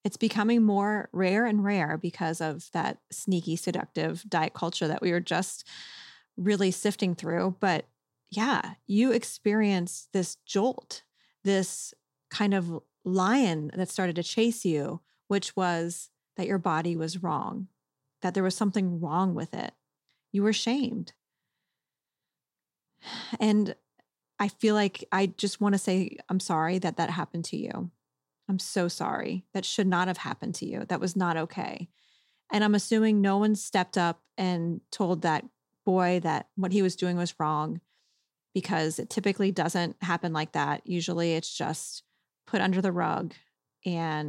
it's becoming more rare and rare because of that sneaky seductive diet culture that we were just really sifting through but yeah, you experienced this jolt, this kind of lion that started to chase you, which was that your body was wrong, that there was something wrong with it. You were shamed. And I feel like I just wanna say, I'm sorry that that happened to you. I'm so sorry. That should not have happened to you. That was not okay. And I'm assuming no one stepped up and told that boy that what he was doing was wrong. Because it typically doesn't happen like that. Usually it's just put under the rug